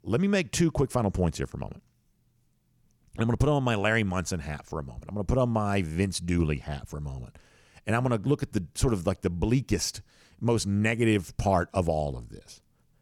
let me make two quick final points here for a moment. I'm going to put on my Larry Munson hat for a moment, I'm going to put on my Vince Dooley hat for a moment. And I'm going to look at the sort of like the bleakest, most negative part of all of this.